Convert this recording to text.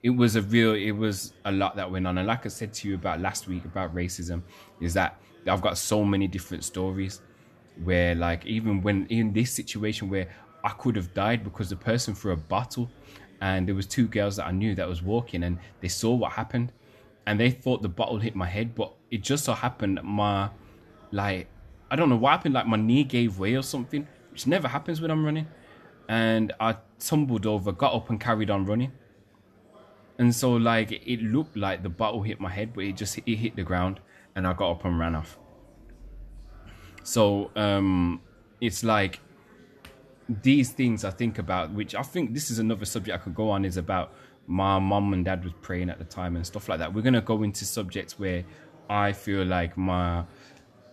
It was a real, it was a lot that went on. And like I said to you about last week about racism, is that I've got so many different stories where, like, even when in this situation where I could have died because the person threw a bottle and there was two girls that I knew that was walking and they saw what happened and they thought the bottle hit my head, but it just so happened that my, like, I don't know, what happened like my knee gave way or something, which never happens when I'm running. And I tumbled over, got up and carried on running. And so like it looked like the bottle hit my head, but it just it hit the ground and I got up and ran off. So um it's like these things I think about, which I think this is another subject I could go on, is about my mom and dad was praying at the time and stuff like that. We're gonna go into subjects where I feel like my